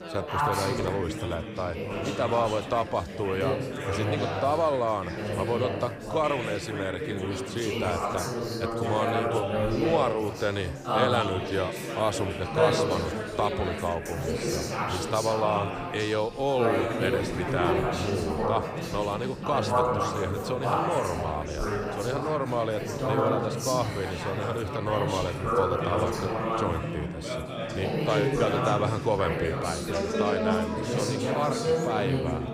sä, et pysty enää ikinä luistelemaan, tai mitä vaan voi tapahtua. Ja, ja niinku tavallaan mä voin ottaa karun esimerkin just siitä, että että kun mä oon niinku nuoruuteni elänyt ja asunut ja kasvanut Tapulikaupungissa, missä tavallaan ei ole ollut edes mitään muuta. Me ollaan niinku kasvettu siihen, että se on ihan normaalia. Se on ihan normaalia, että me juodaan tässä kahviin, niin se on ihan yhtä normaalia, että me poltetaan vaikka jointtia tässä. Ni, tai käytetään vähän kovempia päihteitä tai näin, mutta se on niinku arkipäivää.